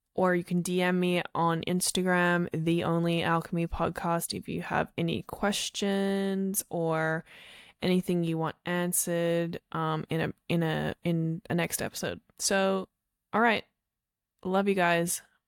or you can DM me on instagram the only podcast if you have any questions or anything you want answered um, in a in a in a next episode so all right love you guys